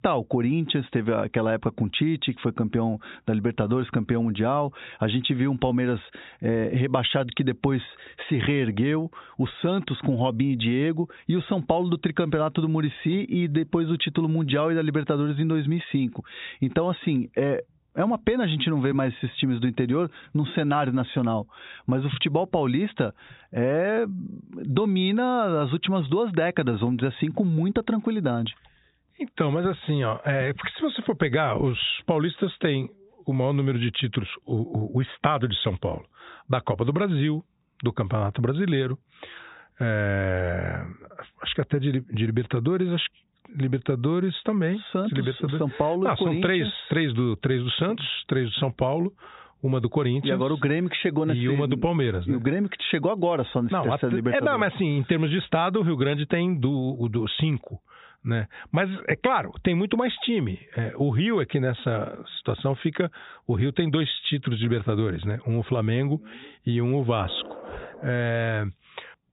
Corinthians teve aquela época com o Tite que foi campeão da Libertadores campeão mundial a gente viu um Palmeiras é, rebaixado que depois se reergueu o Santos com Robinho e Diego e o São Paulo do tricampeonato do Muricy e depois o título mundial e da Libertadores em 2005 então assim é é uma pena a gente não ver mais esses times do interior no cenário nacional, mas o futebol paulista é domina as últimas duas décadas, vamos dizer assim, com muita tranquilidade. Então, mas assim, ó, é, porque se você for pegar, os paulistas têm o maior número de títulos, o, o, o estado de São Paulo, da Copa do Brasil, do Campeonato Brasileiro, é, acho que até de, de Libertadores, acho que... Libertadores também, Santos, Libertadores. São Paulo, não, e São Corinthians. Três, três, do, três, do, Santos, Sim. três do São Paulo, uma do Corinthians... E agora o Grêmio que chegou nessa, e uma do Palmeiras. E né? O Grêmio que chegou agora só nesse não, terceiro a, Libertadores. É, não, mas assim, em termos de estado, o Rio Grande tem do, do cinco, né? Mas é claro, tem muito mais time. É, o Rio é que nessa situação fica, o Rio tem dois títulos de Libertadores, né? Um o Flamengo e um o Vasco. É,